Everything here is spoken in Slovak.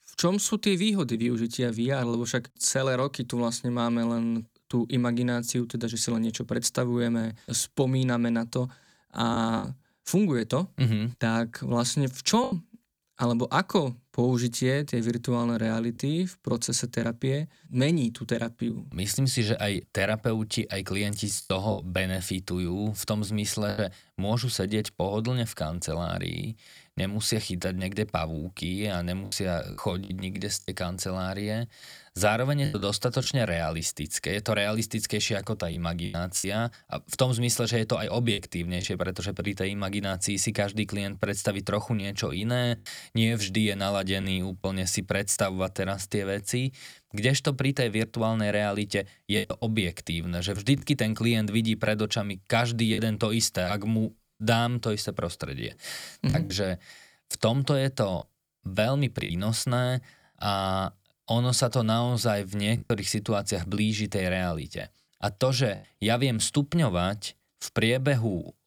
v čom sú tie výhody využitia VR, lebo však celé roky tu vlastne máme len tú imagináciu, teda že si len niečo predstavujeme, spomíname na to a funguje to. Mhm. Tak vlastne v čom, alebo ako použitie tej virtuálnej reality v procese terapie mení tú terapiu. Myslím si, že aj terapeuti aj klienti z toho benefitujú v tom zmysle, že môžu sedieť pohodlne v kancelárii nemusia chytať niekde pavúky a nemusia chodiť nikde z tej kancelárie. Zároveň je to dostatočne realistické. Je to realistickejšie ako tá imaginácia. A v tom zmysle, že je to aj objektívnejšie, pretože pri tej imaginácii si každý klient predstaví trochu niečo iné. Nie vždy je naladený úplne si predstavovať teraz tie veci. Kdežto pri tej virtuálnej realite je to objektívne, že vždycky ten klient vidí pred očami každý jeden to isté. Ak mu dám to isté prostredie. Mhm. Takže v tomto je to veľmi prínosné a ono sa to naozaj v niektorých situáciách blíži tej realite. A to, že ja viem stupňovať v priebehu